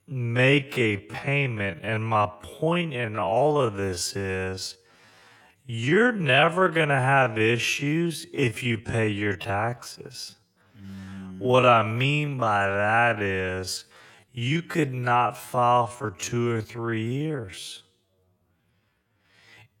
make a payment. And my point in all of this is, you're never going to have issues if you pay your taxes. Mm-hmm. What I mean by that is, you could not file for two or three years